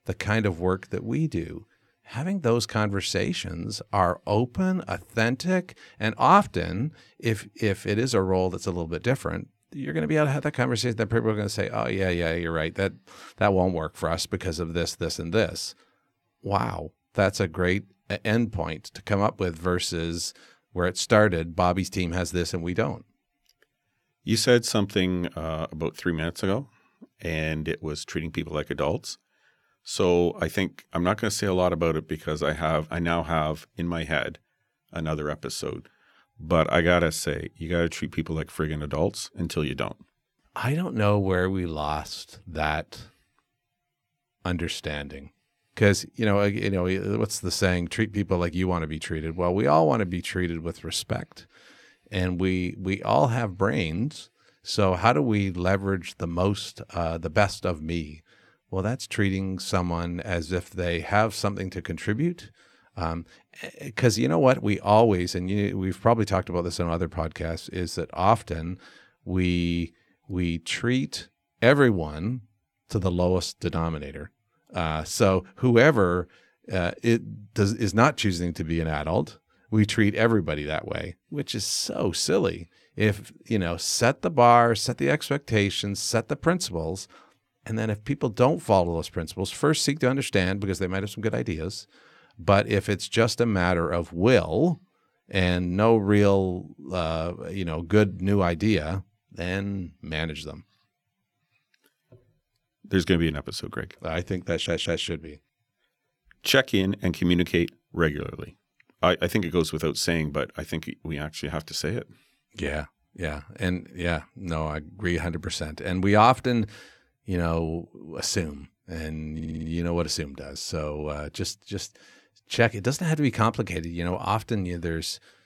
the kind of work that we do?" Having those conversations are open, authentic, and often, if if it is a role that's a little bit different, you're going to be able to have that conversation. That people are going to say, "Oh yeah, yeah, you're right. That that won't work for us because of this, this, and this." Wow, that's a great endpoint to come up with versus where it started bobby's team has this and we don't you said something uh, about three minutes ago and it was treating people like adults so i think i'm not going to say a lot about it because i have i now have in my head another episode but i gotta say you gotta treat people like friggin adults until you don't. i don't know where we lost that understanding. Because you know, you know, what's the saying? Treat people like you want to be treated. Well, we all want to be treated with respect, and we we all have brains. So, how do we leverage the most, uh, the best of me? Well, that's treating someone as if they have something to contribute. Because um, you know what? We always, and you, we've probably talked about this on other podcasts, is that often we we treat everyone to the lowest denominator. Uh, so, whoever uh, it does, is not choosing to be an adult, we treat everybody that way, which is so silly. If you know, set the bar, set the expectations, set the principles, and then if people don't follow those principles, first seek to understand because they might have some good ideas. But if it's just a matter of will and no real, uh, you know, good new idea, then manage them there's going to be an episode greg i think that should be check in and communicate regularly I, I think it goes without saying but i think we actually have to say it yeah yeah and yeah no i agree 100% and we often you know assume and you know what assume does so uh, just just check it doesn't have to be complicated you know often you know, there's